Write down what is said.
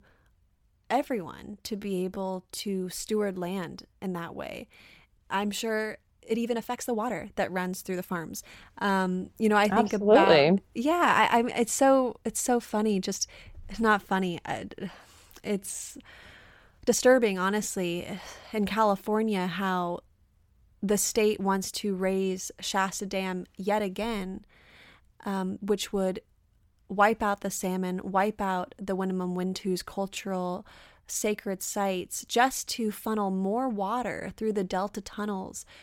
everyone to be able to steward land in that way. I'm sure it even affects the water that runs through the farms. Um, you know, I think about, yeah. I'm. I, it's so it's so funny. Just it's not funny. Ed. It's disturbing, honestly, in California how. The state wants to raise Shasta Dam yet again, um, which would wipe out the salmon, wipe out the Winnemem Wintu's cultural sacred sites, just to funnel more water through the Delta tunnels